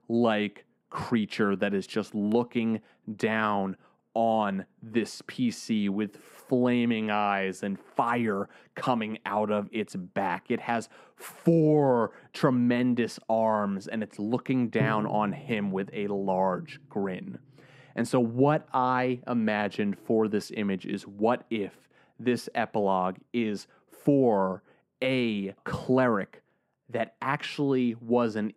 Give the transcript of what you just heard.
like creature that is just looking down on this PC with flaming eyes and fire coming out of its back. It has four tremendous arms and it's looking down on him with a large grin. And so, what I imagined for this image is what if this epilogue is for a cleric? That actually was an